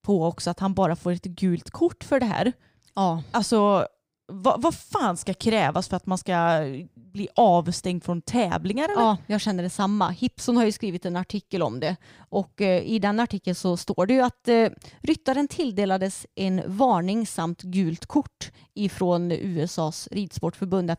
på också att han bara får ett gult kort för det här. Ja. Alltså vad fan ska krävas för att man ska bli avstängd från tävlingar? Eller? Ja, jag känner det samma. Hipson har ju skrivit en artikel om det. Och i den artikeln så står det ju att ryttaren tilldelades en varning samt gult kort ifrån USAs ridsportförbund